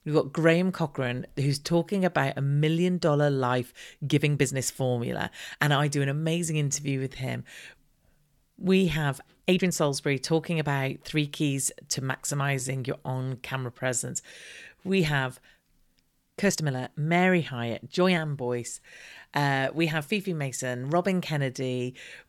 We've got Graham Cochran, who's talking about a million dollar life giving business formula. And I do an amazing interview with him. We have Adrian Salisbury talking about three keys to maximising your on-camera presence. We have Kirsten Miller, Mary Hyatt, Joanne Boyce. Uh, we have Fifi Mason, Robin Kennedy.